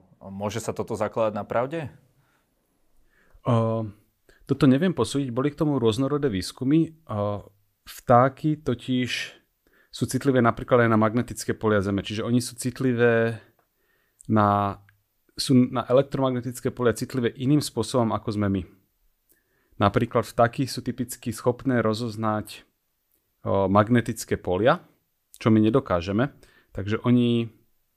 Môže sa toto zakladať napravde? Uh, toto neviem posúdiť. Boli k tomu rôznorode výskumy. Uh, vtáky totiž sú citlivé napríklad aj na magnetické polia Zeme. Čiže oni sú citlivé na, sú na elektromagnetické polia citlivé iným spôsobom ako sme my. Napríklad vtáky sú typicky schopné rozoznať magnetické polia, čo my nedokážeme. Takže oni